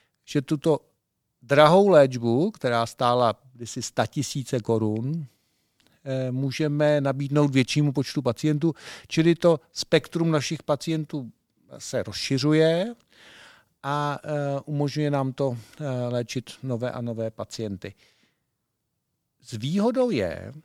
že tuto drahou léčbu, která stála kdysi 100 000 korun, můžeme nabídnout většímu počtu pacientů, čili to spektrum našich pacientů se rozšiřuje a umožňuje nám to léčit nové a nové pacienty. S výhodou je,